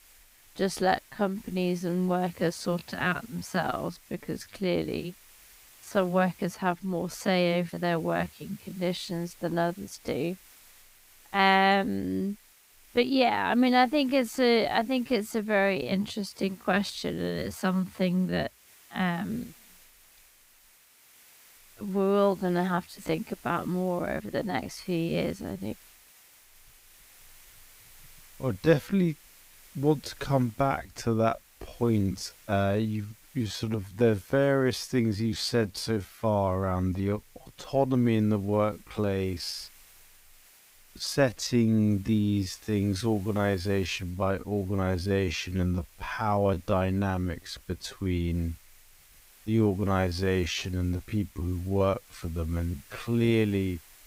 just let companies and workers sort it out themselves because clearly some workers have more say over their working conditions than others do um, but yeah i mean i think it's a i think it's a very interesting question and it's something that um, we're all going to have to think about more over the next few years i think or well, definitely I want to come back to that point uh, you sort of the various things you've said so far around the autonomy in the workplace setting these things organization by organization and the power dynamics between the organization and the people who work for them and clearly